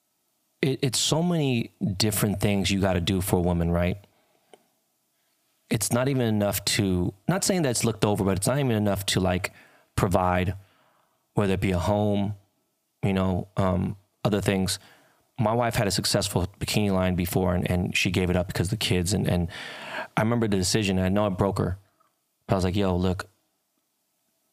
it, it's so many different things you got to do for a woman right it's not even enough to not saying that it's looked over but it's not even enough to like provide whether it be a home you know um, other things my wife had a successful bikini line before and, and she gave it up because the kids and, and i remember the decision i know it broke her but i was like yo look